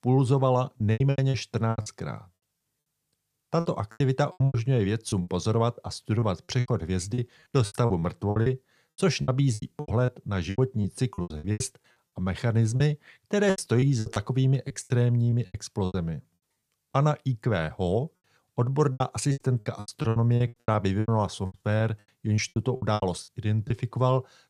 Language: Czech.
pulzovala nejméně 14krát. Tato aktivita umožňuje vědcům pozorovat a studovat přechod hvězdy do stavu mrtvoli, což nabízí pohled na životní cyklus hvězd a mechanizmy, které stojí za takovými extrémními explozemi. Ana Ikvého, odborná asistentka astronomie, která vyvinula software, jenž tuto událost identifikoval,